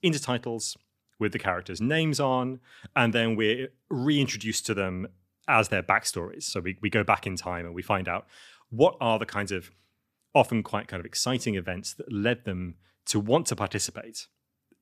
intertitles with the characters' names on. And then we're reintroduced to them as their backstories. So we, we go back in time and we find out what are the kinds of often quite kind of exciting events that led them to want to participate